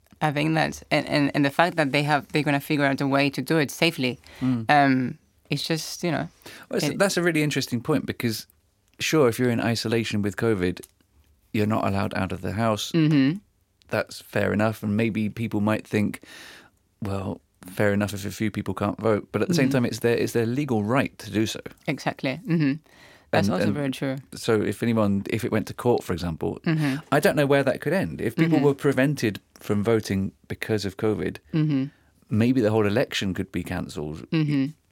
I think that and, and, and the fact that they have they're going to figure out a way to do it safely. Mm. Um, it's just, you know. Well, it, that's a really interesting point because, sure, if you're in isolation with COVID, you're not allowed out of the house. Mm-hmm. That's fair enough. And maybe people might think, well, fair enough if a few people can't vote. But at the mm-hmm. same time, it's their, it's their legal right to do so. Exactly. Mm-hmm. That's and, also and very true. So if anyone, if it went to court, for example, mm-hmm. I don't know where that could end. If people mm-hmm. were prevented from voting because of COVID, mm-hmm. maybe the whole election could be cancelled. Mm-hmm.